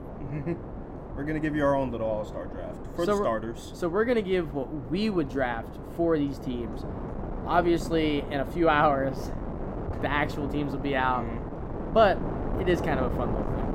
We're going to give you our own little all star draft for so the starters. So, we're going to give what we would draft for these teams. Obviously, in a few hours, the actual teams will be out, mm-hmm. but it is kind of a fun little thing.